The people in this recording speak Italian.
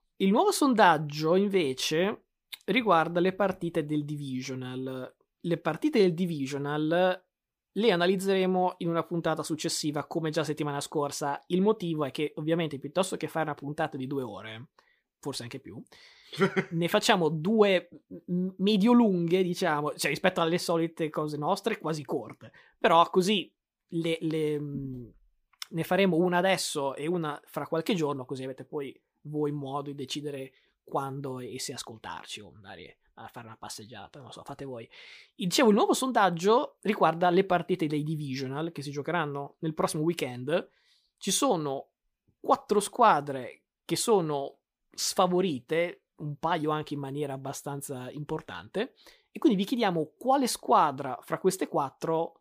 il nuovo sondaggio invece riguarda le partite del Divisional. Le partite del Divisional le analizzeremo in una puntata successiva, come già settimana scorsa. Il motivo è che ovviamente piuttosto che fare una puntata di due ore, forse anche più, ne facciamo due medio lunghe, diciamo, cioè rispetto alle solite cose nostre, quasi corte. Però così le, le, ne faremo una adesso e una fra qualche giorno, così avete poi voi modo di decidere quando e se ascoltarci o andare a fare una passeggiata, Non lo so fate voi. E dicevo, il nuovo sondaggio riguarda le partite dei Divisional che si giocheranno nel prossimo weekend. Ci sono quattro squadre che sono sfavorite un paio anche in maniera abbastanza importante e quindi vi chiediamo quale squadra fra queste quattro